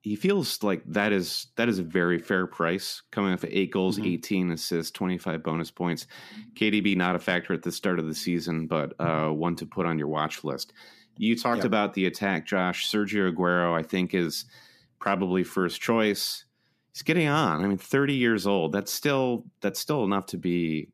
He feels like that is that is a very fair price coming off eight goals, mm-hmm. eighteen assists, twenty five bonus points. KDB not a factor at the start of the season, but uh, mm-hmm. one to put on your watch list. You talked yep. about the attack, Josh Sergio Aguero. I think is probably first choice. He's getting on. I mean, thirty years old. That's still that's still enough to be.